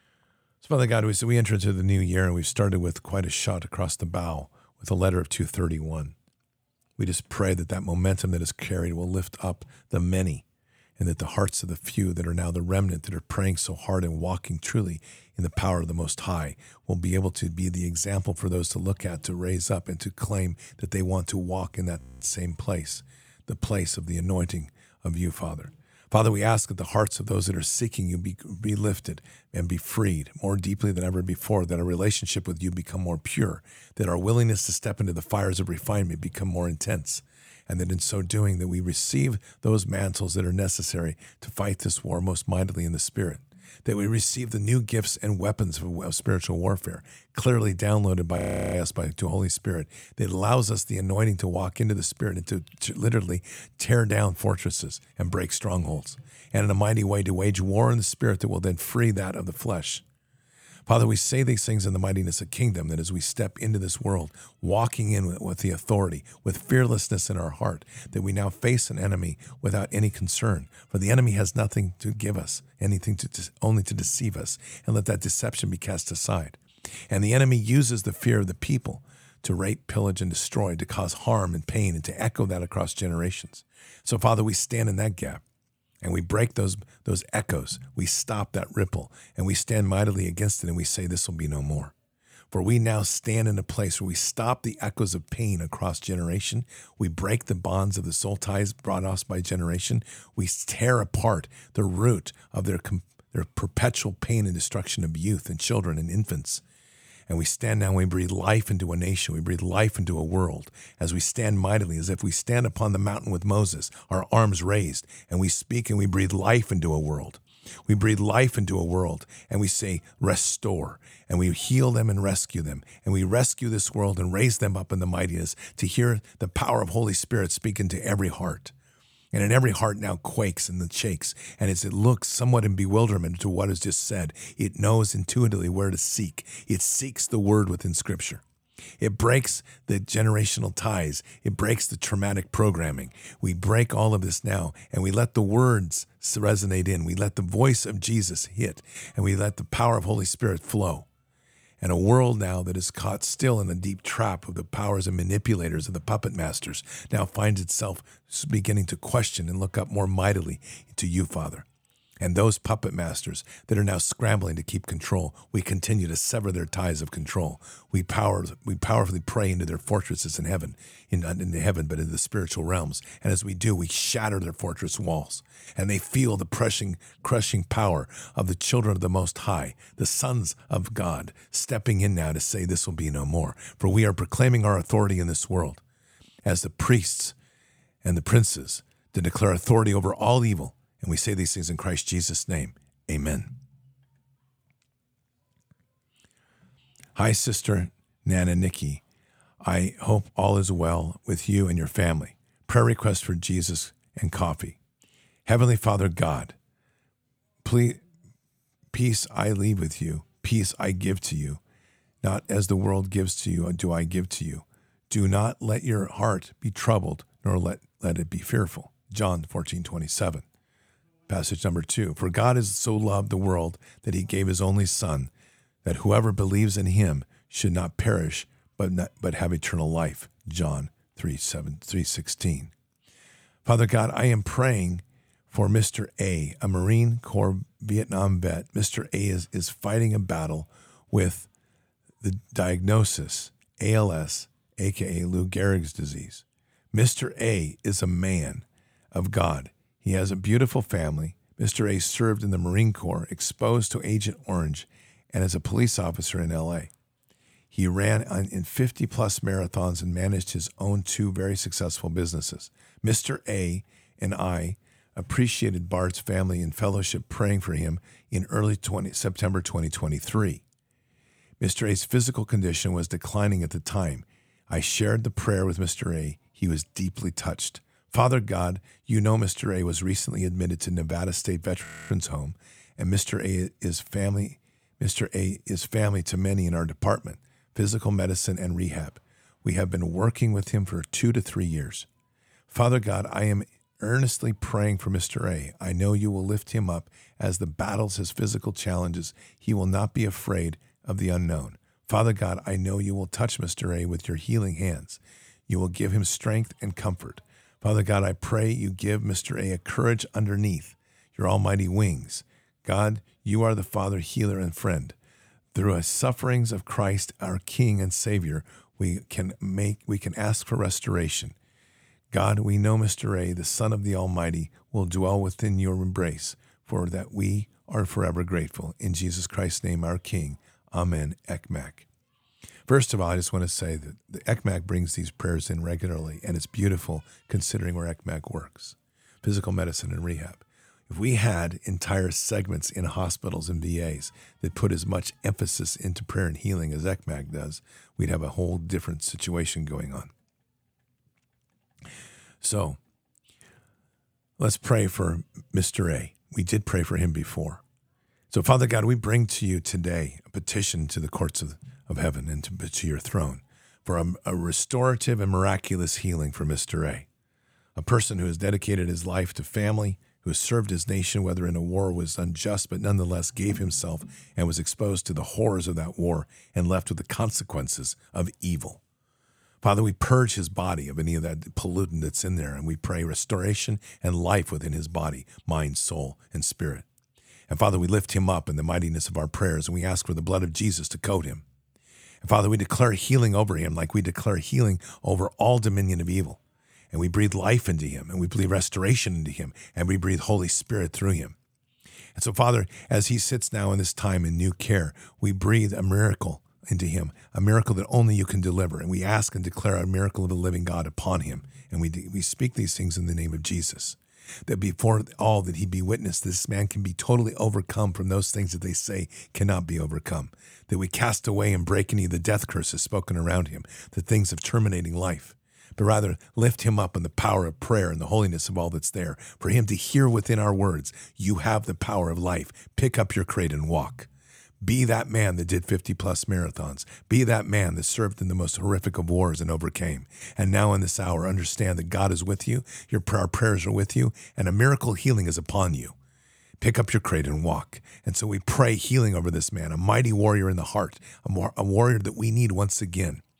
So, Father God, we, so we enter into the new year and we've started with quite a shot across the bow with a letter of 231. We just pray that that momentum that is carried will lift up the many. And that the hearts of the few that are now the remnant that are praying so hard and walking truly in the power of the Most High will be able to be the example for those to look at, to raise up, and to claim that they want to walk in that same place, the place of the anointing of you, Father. Father, we ask that the hearts of those that are seeking you be be lifted and be freed more deeply than ever before, that our relationship with you become more pure, that our willingness to step into the fires of refinement become more intense. And that in so doing, that we receive those mantles that are necessary to fight this war most mightily in the spirit; that we receive the new gifts and weapons of spiritual warfare, clearly downloaded by us by to Holy Spirit, that allows us the anointing to walk into the spirit and to, to literally tear down fortresses and break strongholds, and in a mighty way to wage war in the spirit that will then free that of the flesh. Father we say these things in the mightiness of kingdom that as we step into this world walking in with, with the authority with fearlessness in our heart that we now face an enemy without any concern for the enemy has nothing to give us anything to, to only to deceive us and let that deception be cast aside and the enemy uses the fear of the people to rape pillage and destroy to cause harm and pain and to echo that across generations so father we stand in that gap and we break those, those echoes, we stop that ripple, and we stand mightily against it, and we say, This will be no more. For we now stand in a place where we stop the echoes of pain across generation. We break the bonds of the soul ties brought us by generation. We tear apart the root of their, their perpetual pain and destruction of youth and children and infants. And we stand now and we breathe life into a nation. We breathe life into a world. As we stand mightily, as if we stand upon the mountain with Moses, our arms raised, and we speak and we breathe life into a world. We breathe life into a world and we say, Restore, and we heal them and rescue them. And we rescue this world and raise them up in the mightiness to hear the power of Holy Spirit speak into every heart. And in every heart now quakes and the shakes. And as it looks somewhat in bewilderment to what is just said, it knows intuitively where to seek. It seeks the Word within Scripture. It breaks the generational ties. It breaks the traumatic programming. We break all of this now and we let the words resonate in. We let the voice of Jesus hit. And we let the power of Holy Spirit flow. And a world now that is caught still in the deep trap of the powers and manipulators of the puppet masters now finds itself beginning to question and look up more mightily to you, Father. And those puppet masters that are now scrambling to keep control, we continue to sever their ties of control. We power—we powerfully pray into their fortresses in heaven, in, not into heaven, but in the spiritual realms. And as we do, we shatter their fortress walls, and they feel the pressing, crushing power of the children of the Most High, the sons of God, stepping in now to say, "This will be no more." For we are proclaiming our authority in this world, as the priests and the princes, to declare authority over all evil. And we say these things in Christ Jesus' name. Amen. Hi, Sister Nana Nikki. I hope all is well with you and your family. Prayer request for Jesus and coffee. Heavenly Father, God, please peace I leave with you, peace I give to you. Not as the world gives to you, do I give to you. Do not let your heart be troubled, nor let, let it be fearful. John 1427. Passage number two. For God has so loved the world that he gave his only son, that whoever believes in him should not perish, but, not, but have eternal life. John 3, 7, 3 16. Father God, I am praying for Mr. A, a Marine Corps Vietnam vet. Mr. A is, is fighting a battle with the diagnosis ALS, AKA Lou Gehrig's disease. Mr. A is a man of God. He has a beautiful family. Mr. A served in the Marine Corps, exposed to Agent Orange, and as a police officer in L.A. He ran in 50 plus marathons and managed his own two very successful businesses. Mr. A and I appreciated Bart's family and fellowship praying for him in early 20, September 2023. Mr. A's physical condition was declining at the time. I shared the prayer with Mr. A. He was deeply touched. Father God, you know Mr. A was recently admitted to Nevada State Veterans Home, and Mr. A is family. Mr. A is family to many in our department, physical medicine and rehab. We have been working with him for 2 to 3 years. Father God, I am earnestly praying for Mr. A. I know you will lift him up as the battles his physical challenges. He will not be afraid of the unknown. Father God, I know you will touch Mr. A with your healing hands. You will give him strength and comfort. Father God, I pray you give Mr. A a courage underneath your Almighty wings. God, you are the Father, healer, and friend. Through the sufferings of Christ, our King and Savior, we can make we can ask for restoration. God, we know Mr. A, the Son of the Almighty, will dwell within your embrace, for that we are forever grateful. In Jesus Christ's name our King. Amen. ekmak First of all, I just want to say that the ECMAC brings these prayers in regularly, and it's beautiful considering where ECMAC works. Physical medicine and rehab. If we had entire segments in hospitals and VAs that put as much emphasis into prayer and healing as ECMAC does, we'd have a whole different situation going on. So let's pray for Mr. A. We did pray for him before. So Father God, we bring to you today a petition to the courts of Of heaven and to your throne for a restorative and miraculous healing for Mr A. A person who has dedicated his life to family, who has served his nation whether in a war was unjust, but nonetheless gave himself and was exposed to the horrors of that war and left with the consequences of evil. Father, we purge his body of any of that pollutant that's in there, and we pray restoration and life within his body, mind, soul, and spirit. And Father, we lift him up in the mightiness of our prayers, and we ask for the blood of Jesus to coat him. And Father, we declare healing over him like we declare healing over all dominion of evil. And we breathe life into him, and we breathe restoration into him, and we breathe Holy Spirit through him. And so, Father, as he sits now in this time in new care, we breathe a miracle into him, a miracle that only you can deliver. And we ask and declare a miracle of the living God upon him. And we, de- we speak these things in the name of Jesus. That before all that he be witness, this man can be totally overcome from those things that they say cannot be overcome. That we cast away and break any of the death curses spoken around him, the things of terminating life, but rather lift him up in the power of prayer and the holiness of all that's there for him to hear within our words, you have the power of life. Pick up your crate and walk. Be that man that did fifty plus marathons. Be that man that served in the most horrific of wars and overcame. And now in this hour, understand that God is with you. Your, our prayers are with you, and a miracle healing is upon you. Pick up your crate and walk. And so we pray healing over this man, a mighty warrior in the heart, a, war, a warrior that we need once again,